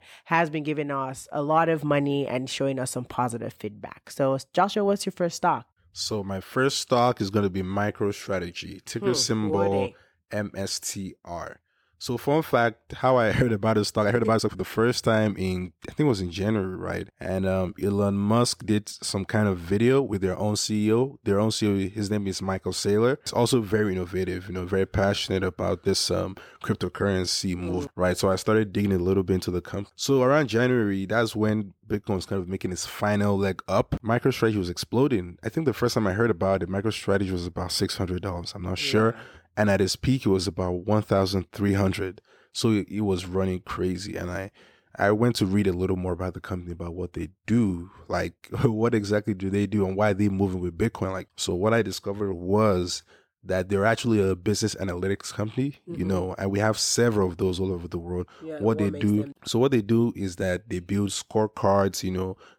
has been giving us a lot of money and showing us some positive feedback. So Joshua, what's your first stock? So, my first stock is going to be MicroStrategy, ticker Ooh, symbol 48. MSTR. So fun fact, how I heard about this talk, I heard about this talk for the first time in, I think it was in January, right? And, um, Elon Musk did some kind of video with their own CEO. Their own CEO, his name is Michael Saylor. It's also very innovative, you know, very passionate about this, um, cryptocurrency move, yeah. right? So I started digging a little bit into the company. So around January, that's when Bitcoin was kind of making its final leg up. MicroStrategy was exploding. I think the first time I heard about it, MicroStrategy was about $600. I'm not yeah. sure. And at its peak, it was about 1,300. So it, it was running crazy. And I, I went to read a little more about the company, about what they do, like what exactly do they do and why they're moving with Bitcoin. Like So what I discovered was that they're actually a business analytics company, mm-hmm. you know, and we have several of those all over the world. Yeah, what the they do, them- so what they do is that they build scorecards, you know,